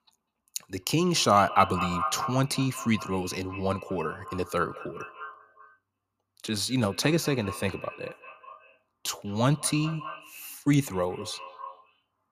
The King shot, I believe, 20 free throws in one quarter, in the third quarter. Just, you know, take a second to think about that. 20 free throws